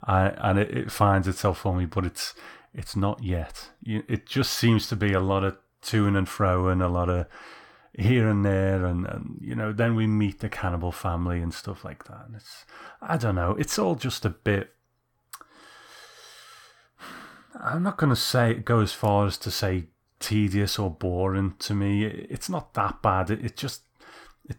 I, and it, it finds itself for me, but it's it's not yet. You, it just seems to be a lot of to and fro and a lot of here and there, and, and you know, then we meet the cannibal family and stuff like that. And it's I don't know. It's all just a bit. I'm not gonna say go as far as to say tedious or boring to me. It's not that bad. It just it